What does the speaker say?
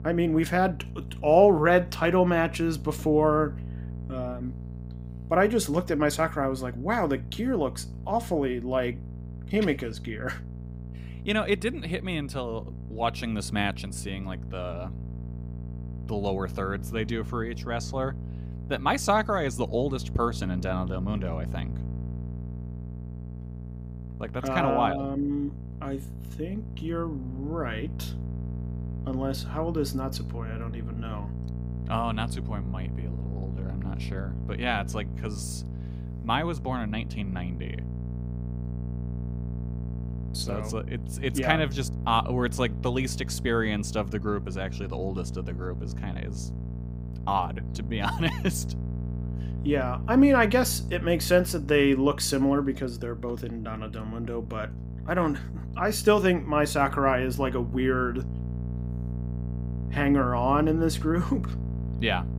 I mean, we've had all red title matches before, um, but I just looked at my Sakurai. I was like, "Wow, the gear looks awfully like Himika's gear." You know, it didn't hit me until watching this match and seeing like the the lower thirds they do for each wrestler that my Sakurai is the oldest person in Daniel Del Mundo. I think, like that's kind of um, wild. I think you're right. Unless, how old is Natsupoi? I don't even know. Oh, Natsupoi might be a little older. I'm not sure, but yeah, it's like because Mai was born in 1990, so, so it's it's, it's yeah. kind of just uh, where it's like the least experienced of the group is actually the oldest of the group is kind of is odd to be honest. Yeah, I mean, I guess it makes sense that they look similar because they're both in Donna Domundo, but I don't. I still think Mai Sakurai is like a weird hanger on in this group yeah